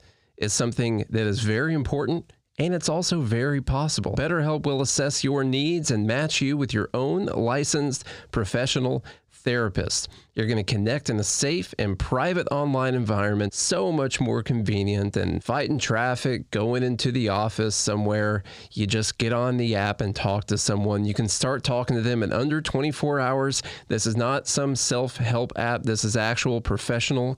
is something that is very important and it's also very possible. BetterHelp will assess your needs and match you with your own licensed professional therapist. You're going to connect in a safe and private online environment. So much more convenient than fighting traffic, going into the office somewhere. You just get on the app and talk to someone. You can start talking to them in under 24 hours. This is not some self help app, this is actual professional